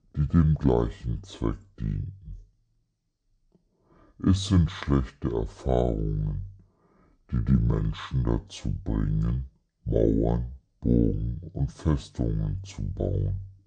die dem gleichen Zweck dienten. Es sind schlechte Erfahrungen, die die Menschen dazu bringen, Mauern, Burgen und Festungen zu bauen.